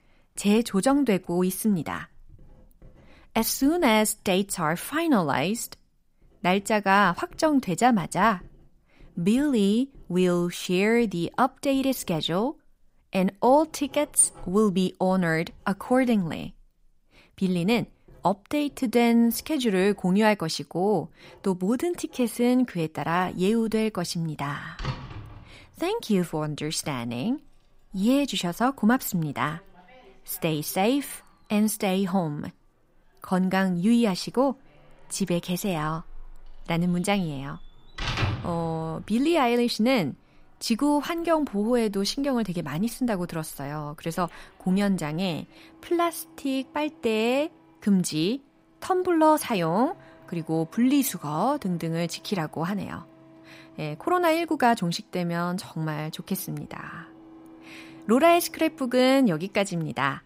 재조정되고 있습니다. As soon as dates are finalized, 날짜가 확정되자마자 Billy will share the updated schedule and all tickets will be honored accordingly. 빌리는 업데이트된 스케줄을 공유할 것이고, 또 모든 티켓은 그에 따라 예우될 것입니다. Thank you for understanding. 이해해 주셔서 고맙습니다. Stay safe and stay home. 건강 유의하시고 집에 계세요. 라는 문장이에요. 밀리아일리 어, 씨는 지구 환경 보호에도 신경을 되게 많이 쓴다고 들었어요. 그래서 공연장에 플라스틱 빨대 금지, 텀블러 사용, 그리고 분리수거 등등을 지키라고 하네요. 예, 코로나19가 종식되면 정말 좋겠습니다. 로라의 스크랩북은 여기까지입니다.